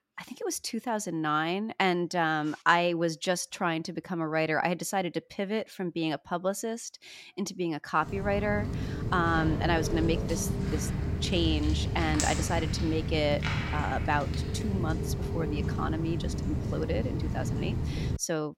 I think it was 2009 and um I was just trying to become a writer. I had decided to pivot from being a publicist into being a copywriter. Um and I was going to make this this change and I decided to make it uh, about two months before the economy just imploded in 2008, so uh,